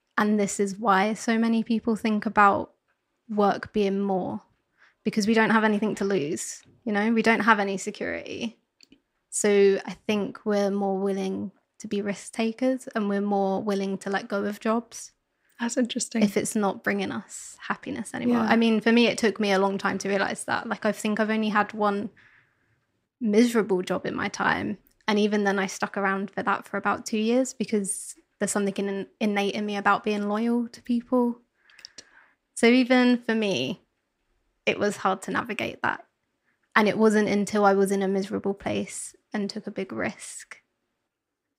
And this is why so many people think about work being more, because we don't have anything to lose, you know, we don't have any security. So, I think we're more willing. To be risk takers, and we're more willing to let go of jobs. That's interesting. If it's not bringing us happiness anymore, yeah. I mean, for me, it took me a long time to realize that. Like, I think I've only had one miserable job in my time, and even then, I stuck around for that for about two years because there's something in- innate in me about being loyal to people. So even for me, it was hard to navigate that, and it wasn't until I was in a miserable place and took a big risk.